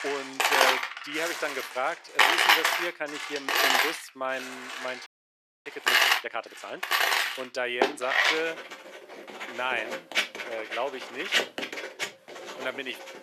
und äh, die habe ich dann gefragt: Wie ist denn das hier? Kann ich hier im Bus mein, mein Ticket mit der Karte bezahlen? Und Diane sagte: Nein, äh, glaube ich nicht. Und dann bin ich